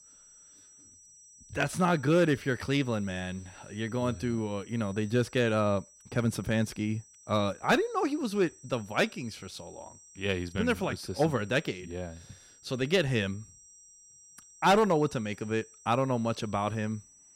that's not good if you're Cleveland, man. You're going yeah. through. Uh, you know, they just get uh, Kevin Stefanski. Uh, I didn't know he was with the Vikings for so long. Yeah, he's been, been there for like assistant. over a decade. Yeah. So they get him. I don't know what to make of it. I don't know much about him.